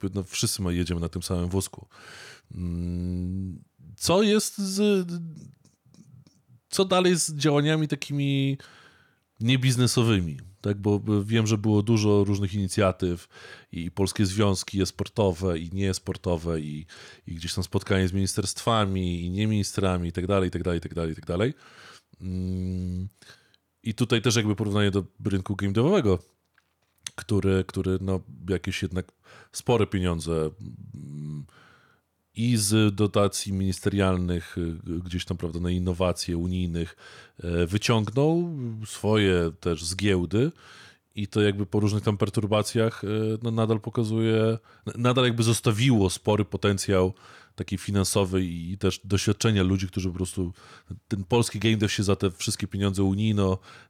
no, wszyscy my jedziemy na tym samym wózku. Co jest z, co dalej z działaniami takimi niebiznesowymi tak bo wiem, że było dużo różnych inicjatyw, i polskie związki jest sportowe, i nie sportowe, i, i gdzieś tam spotkanie z ministerstwami i nieministrami, itd, tak dalej, tak i tutaj też jakby porównanie do rynku gimmylowego, który, który no jakieś jednak spore pieniądze. Hmm, i z dotacji ministerialnych, gdzieś tam, prawda, na innowacje unijnych, wyciągnął swoje też z giełdy, i to jakby po różnych tam perturbacjach no, nadal pokazuje, nadal jakby zostawiło spory potencjał, taki finansowy i też doświadczenia ludzi, którzy po prostu ten polski gejndos się za te wszystkie pieniądze